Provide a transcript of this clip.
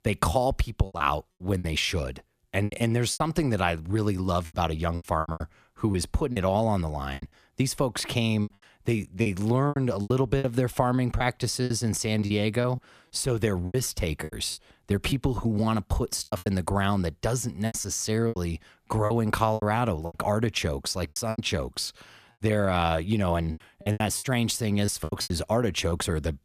They call people out when they should. And and there's something that I really love about a young farmer who is putting it all on the line. These folks came, they they learned a little bit of their farming practices in San Diego, so they're risk takers there are people who want to put stuff in the ground that doesn't necessarily grow in colorado like artichokes like sunchokes they're uh, you know and, and that strange thing is folks is artichokes are the,